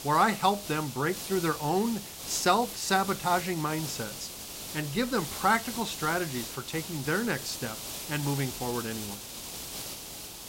where I help them break through their own self sabotaging mindsets and give them practical strategies for taking their next step and moving forward anyway.